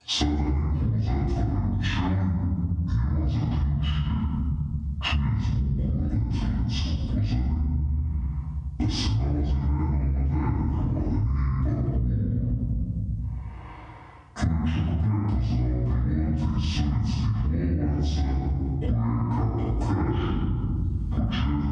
sada nikolu zatvaraju čeliju i on zaključuje čuje zvukove letjelica u pozadini da se nalazi na jednom od aerodroma da nije ipak u logoru tu je čak prepoznao pilote iz sovjetskih lovaca koje kako kaže